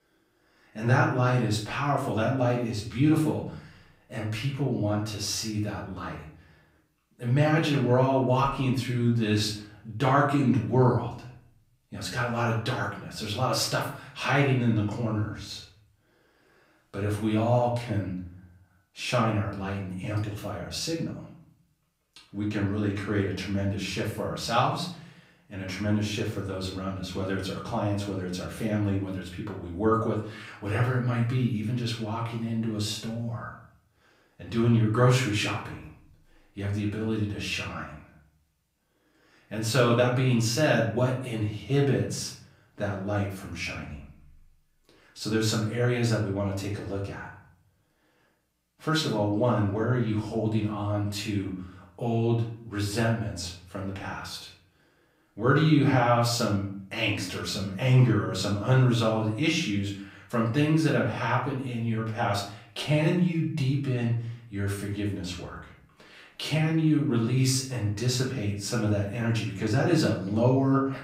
And that light is powerful, that light is beautiful, and people want to see that light. Imagine we're all walking through this darkened world. You know, it's got a lot of darkness. There's a lot of stuff hiding in the corners. But if we all can shine our light and amplify our signal, we can really create a tremendous shift for ourselves and a tremendous shift for those around us, whether it's our clients, whether it's our family, whether it's people we work with, whatever it might be, even just walking into a store and doing your grocery shopping. You have the ability to shine. And so, that being said, what inhibits that light from shining? So, there's some areas that we want to take a look at. First of all, one, where are you holding on to old resentments from the past? Where do you have some angst or some anger or some unresolved issues from things that have happened in your past? Can you deepen your forgiveness work? can you release and dissipate some of that energy because that is a lower